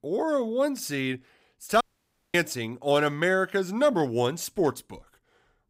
or a one seed it's time dancing on america's number one sports book